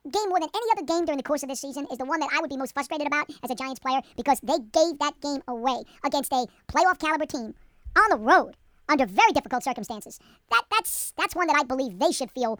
game more than any other game during the course of this season is the one that I would be most frustrated about as a Giants player because they gave that game away against a playoff caliber team on the road under very difficult circumstances. That that's that's one that I believe they should feel